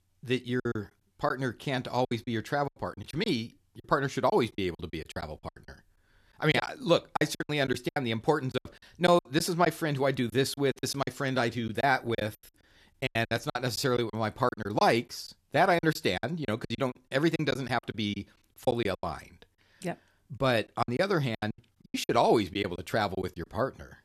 uh, that your partner can't always be your travel partner. To me, your partner should always be able to be a travel partner. I mean, yeah. I, look, I certainly understand the importance of no. This is my friend who I do this with. This is my friend I do that with, and that's not necessarily what my partner likes. That I understand, you know, because you don't. Everything doesn't have to be fully aligned. Yeah. But on the other hand, you should always be able to travel with your partner.